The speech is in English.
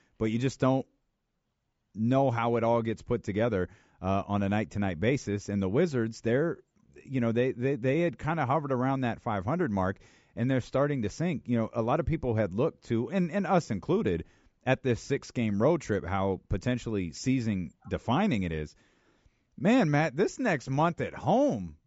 but you just don't know how it all gets put together uh, on a night to night basis. and the wizards, they're, you know, they they, they had kind of hovered around that 500 mark, and they're starting to sink. you know, a lot of people had looked to, and, and us included, at this six-game road trip how potentially season defining it is. man, matt, this next month at home.